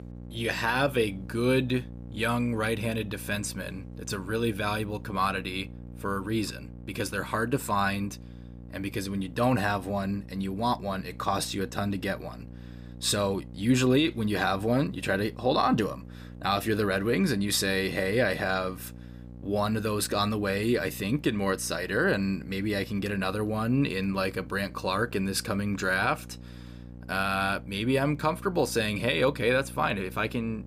you have a good young right handed defenseman that's a really valuable commodity for a reason because they're hard to find. And because when you don't have one and you want one, it costs you a ton to get one. So usually when you have one, you try to hold on to them. Now, if you're the Red Wings and you say, hey, I have one of those on the way, I think, in Moritz Cider, and maybe I can get another one in like a Brant Clark in this coming draft. Uh, maybe I'm comfortable saying, hey, okay, that's fine. If I can